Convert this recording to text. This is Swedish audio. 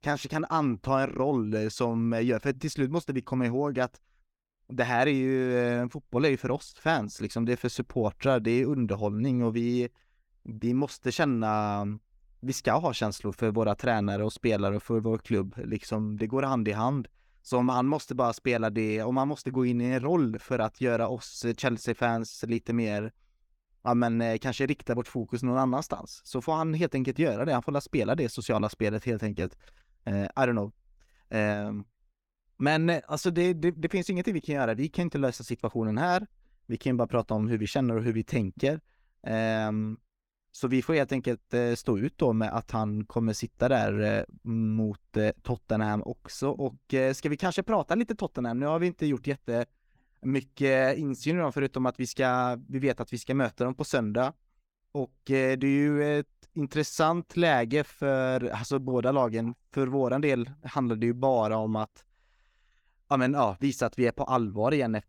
Kanske kan anta en roll som eh, gör... För till slut måste vi komma ihåg att det här är ju... Eh, fotboll är ju för oss fans, liksom, det är för supportrar, det är underhållning och vi... Vi måste känna... Vi ska ha känslor för våra tränare och spelare och för vår klubb, liksom. Det går hand i hand. Så om han måste bara spela det, om han måste gå in i en roll för att göra oss Chelsea-fans lite mer, ja men kanske rikta vårt fokus någon annanstans, så får han helt enkelt göra det. Han får bara spela det sociala spelet helt enkelt. Uh, I don't know. Uh, men alltså det, det, det finns ingenting vi kan göra. Vi kan inte lösa situationen här. Vi kan ju bara prata om hur vi känner och hur vi tänker. Uh, så vi får helt enkelt stå ut då med att han kommer sitta där mot Tottenham också. Och ska vi kanske prata lite Tottenham? Nu har vi inte gjort jättemycket insyn i dem, förutom att vi ska, vi vet att vi ska möta dem på söndag. Och det är ju ett intressant läge för, alltså båda lagen, för våran del handlar det ju bara om att, ja men ja, visa att vi är på allvar igen